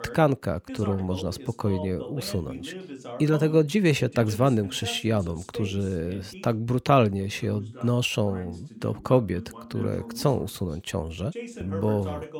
tkanka, którą można spokojnie usunąć. I dlatego dziwię się tak zwanym chrześcijanom, którzy tak brutalnie się odnoszą do kobiet, które chcą usunąć ciążę. Bo